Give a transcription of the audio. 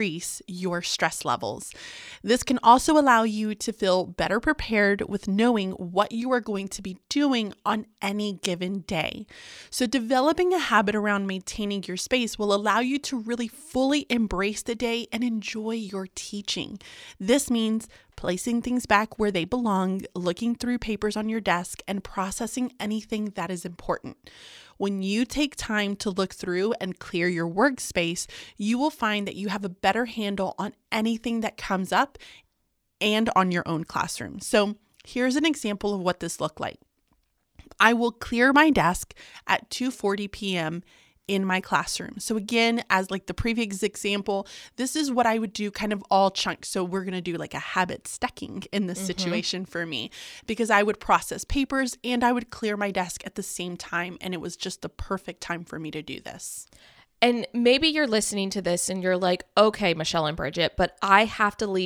your stress levels. This can also allow you to feel better prepared with knowing what you are going to be doing on any given day. So, developing a habit around maintaining your space will allow you to really fully embrace the day and enjoy your teaching. This means placing things back where they belong, looking through papers on your desk, and processing anything that is important. When you take time to look through and clear your workspace, you will find that you have a better handle on anything that comes up, and on your own classroom. So, here's an example of what this looked like. I will clear my desk at 2:40 p.m in my classroom so again as like the previous example this is what i would do kind of all chunks so we're gonna do like a habit stacking in this mm-hmm. situation for me because i would process papers and i would clear my desk at the same time and it was just the perfect time for me to do this and maybe you're listening to this and you're like okay michelle and bridget but i have to